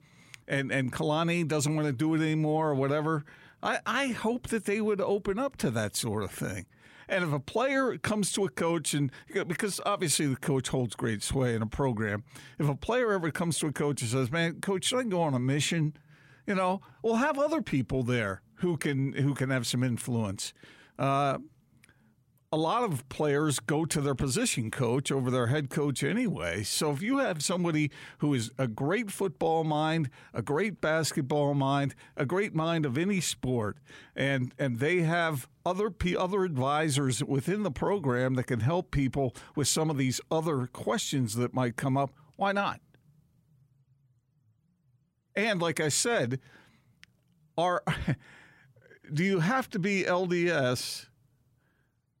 and, and Kalani doesn't want to do it anymore or whatever, I, I hope that they would open up to that sort of thing. And if a player comes to a coach, and because obviously the coach holds great sway in a program, if a player ever comes to a coach and says, "Man, coach, should I go on a mission?" You know, we'll have other people there who can who can have some influence. a lot of players go to their position coach over their head coach anyway so if you have somebody who is a great football mind a great basketball mind a great mind of any sport and, and they have other, other advisors within the program that can help people with some of these other questions that might come up why not and like i said are do you have to be lds